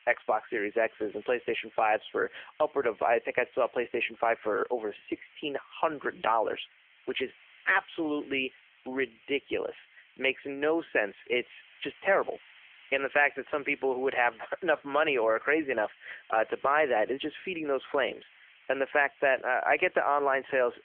Xbox Series Xs and PlayStation Fives for upward of I think I saw PlayStation Five for over sixteen hundred dollars, which is absolutely ridiculous. Makes no sense. It's just terrible. And the fact that some people who would have enough money or are crazy enough uh, to buy that is just feeding those flames. And the fact that uh, I get the online sales